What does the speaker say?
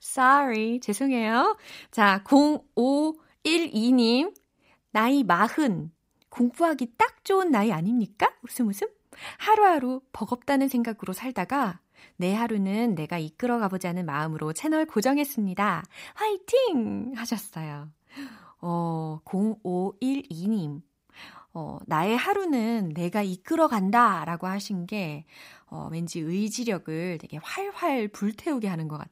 Sorry. 죄송해요. 자, 0512님. 나이 마흔. 공부하기 딱 좋은 나이 아닙니까? 웃음웃음? 하루하루 버겁다는 생각으로 살다가 내 하루는 내가 이끌어가 보자는 마음으로 채널 고정했습니다. 화이팅! 하셨어요. 어, 0512님. 어, 나의 하루는 내가 이끌어 간다 라고 하신 게, 어, 왠지 의지력을 되게 활활 불태우게 하는 것